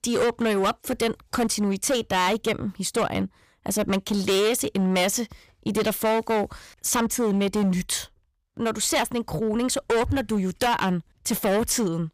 De åbner jo op for den kontinuitet der er igennem historien, altså at man kan læse en masse i det der foregår, samtidig med at det er nyt. Når du ser sådan en kroning så åbner du jo døren til fortiden,